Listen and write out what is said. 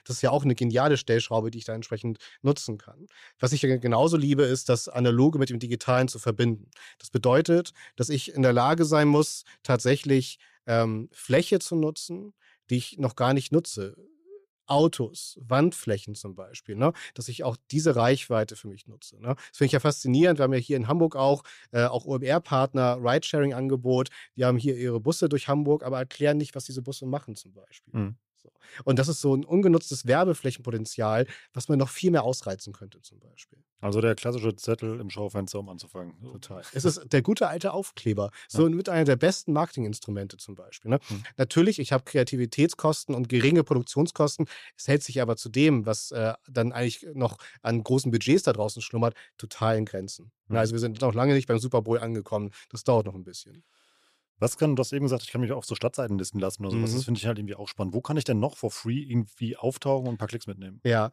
Das ist ja auch eine geniale Stellschraube, die ich da entsprechend nutzen kann. Was ich genauso liebe, ist, dass Analoge mit dem Digitalen zu verbinden. Das bedeutet, dass ich in der Lage sein muss, tatsächlich ähm, Fläche zu nutzen, die ich noch gar nicht nutze. Autos, Wandflächen zum Beispiel. Ne? Dass ich auch diese Reichweite für mich nutze. Ne? Das finde ich ja faszinierend, wir haben ja hier in Hamburg auch, äh, auch OMR-Partner, Ridesharing-Angebot, die haben hier ihre Busse durch Hamburg, aber erklären nicht, was diese Busse machen zum Beispiel. Mhm. So. Und das ist so ein ungenutztes Werbeflächenpotenzial, was man noch viel mehr ausreizen könnte, zum Beispiel. Also der klassische Zettel im Schaufenster, um anzufangen. Oh. Total. Es ist der gute alte Aufkleber. So ja. mit einem der besten Marketinginstrumente zum Beispiel. Ne? Hm. Natürlich, ich habe Kreativitätskosten und geringe Produktionskosten. Es hält sich aber zu dem, was äh, dann eigentlich noch an großen Budgets da draußen schlummert, totalen Grenzen. Hm. Also wir sind noch lange nicht beim Super Bowl angekommen. Das dauert noch ein bisschen. Das kann, du hast eben gesagt, ich kann mich auch so Stadtseitenlisten lassen oder sowas, mhm. das finde ich halt irgendwie auch spannend. Wo kann ich denn noch for free irgendwie auftauchen und ein paar Klicks mitnehmen? Ja,